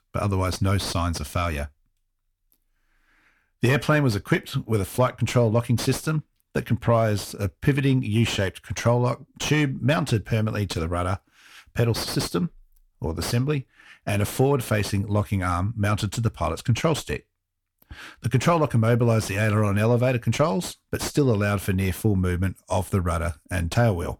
but otherwise no signs of failure. The airplane was equipped with a flight control locking system that comprised a pivoting U-shaped control lock tube mounted permanently to the rudder pedal system, or the assembly, and a forward-facing locking arm mounted to the pilot's control stick. The control lock immobilized the aileron elevator controls, but still allowed for near full movement of the rudder and tailwheel,